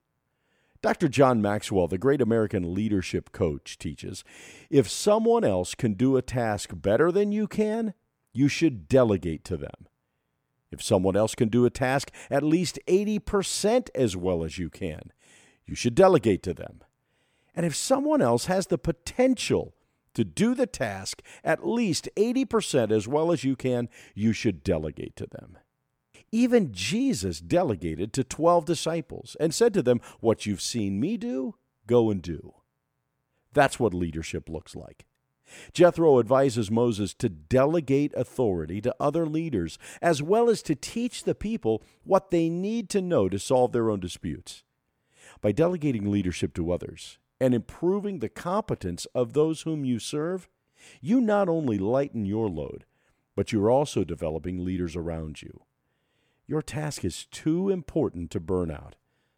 Dr. John Maxwell, the great American leadership coach, teaches, if someone else can do a task better than you can, you should delegate to them. If someone else can do a task at least 80% as well as you can, you should delegate to them. And if someone else has the potential to do the task at least 80% as well as you can, you should delegate to them. Even Jesus delegated to 12 disciples and said to them, What you've seen me do, go and do. That's what leadership looks like. Jethro advises Moses to delegate authority to other leaders as well as to teach the people what they need to know to solve their own disputes. By delegating leadership to others and improving the competence of those whom you serve, you not only lighten your load, but you are also developing leaders around you. Your task is too important to burn out,